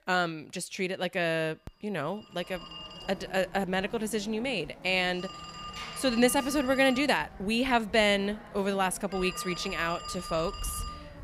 um just treat it like a you know like a a, a medical decision you made and so in this episode we're gonna do that we have been over the last couple of weeks reaching out to folks